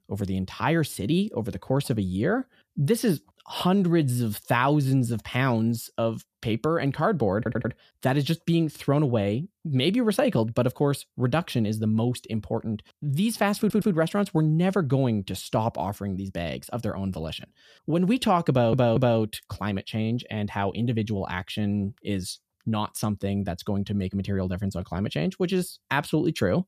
over the entire city over the course of a year, this is hundreds of thousands of pounds of paper and cardboard that is just being thrown away, maybe recycled, but of course, reduction is the most important. These fast food restaurants were never going to stop offering these bags of their own volition. When we talk about climate change and how individual action is not something that's going to make a material difference on climate change, which is absolutely true.